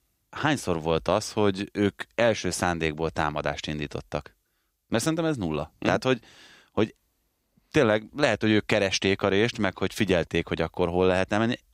hányszor volt az, hogy ők első szándékból támadást indítottak? Mert szerintem ez nulla. Mm. Tehát, hogy, hogy tényleg lehet, hogy ők keresték a részt, meg hogy figyelték, hogy akkor hol lehetne menni.